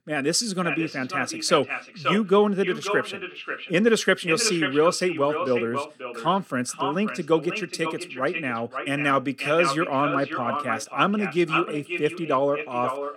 man this is going to be fantastic so you go into the description in the description you'll see real estate wealth builders conference the link to go get your tickets right now and now because you're on my podcast i'm going to give you a $50 off